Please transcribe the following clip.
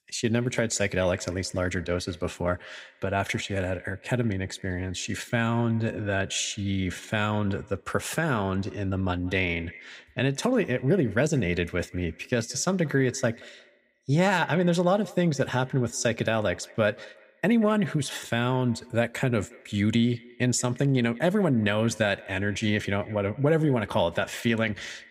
she had never tried psychedelics, at least larger doses before. But after she had had her ketamine experience, she found that she found the profound in the mundane. And it totally, it really resonated with me because to some degree it's like, yeah, I mean, there's a lot of things that happen with psychedelics, but anyone who's found that kind of beauty in something you know everyone knows that energy if you know whatever you want to call it that feeling